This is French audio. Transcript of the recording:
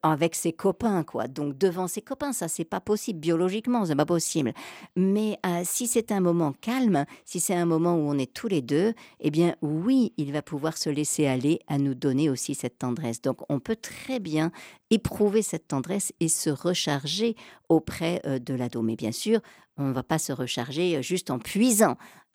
avec ses copains, quoi. Donc, devant ses copains, ça, c'est pas possible. Biologiquement, c'est pas possible. Mais euh, si c'est un moment calme, si c'est un moment où on est tous les deux, eh bien, oui, il va pouvoir se laisser aller à nous donner aussi cette tendresse. Donc, on peut très bien éprouver cette tendresse et se recharger auprès de l'ado. Mais bien sûr, on ne va pas se recharger juste en puisant.